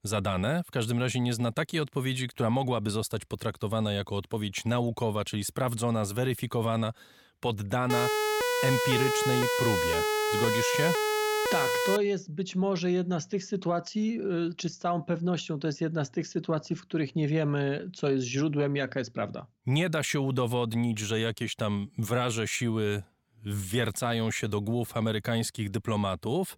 zadane, w każdym razie nie zna takiej odpowiedzi, która mogłaby zostać potraktowana jako odpowiedź naukowa, czyli sprawdzona, zweryfikowana, poddana empirycznej próbie. Zgodzisz się? Tak, to jest być może jedna z tych sytuacji, czy z całą pewnością, to jest jedna z tych sytuacji, w których nie wiemy, co jest źródłem, jaka jest prawda. Nie da się udowodnić, że jakieś tam wraże siły wwiercają się do głów amerykańskich dyplomatów.